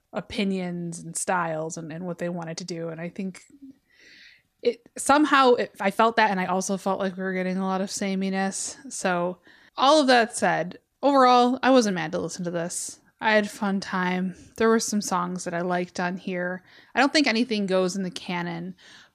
opinions and styles and, and what they wanted to do. And I think it somehow, it, I felt that. And I also felt like we were getting a lot of sameness. So, all of that said, overall, I wasn't mad to listen to this. I had fun time. There were some songs that I liked on here. I don't think anything goes in the canon,